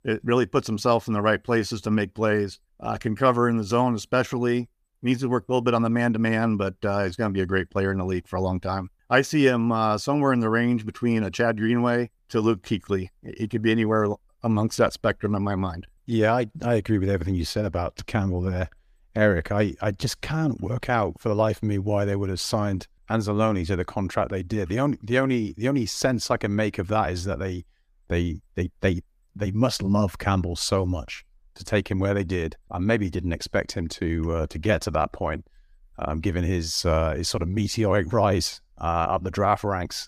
It really puts himself in the right places to make plays. Uh, can cover in the zone especially. Needs to work a little bit on the man-to-man, but uh, he's going to be a great player in the league for a long time. I see him uh, somewhere in the range between a Chad Greenway to Luke Keekley He could be anywhere amongst that spectrum in my mind. Yeah, I, I agree with everything you said about Campbell there eric I, I just can't work out for the life of me why they would have signed anzalone to the contract they did the only the only the only sense i can make of that is that they they they they, they must love campbell so much to take him where they did and maybe didn't expect him to uh, to get to that point um given his uh his sort of meteoric rise uh, up the draft ranks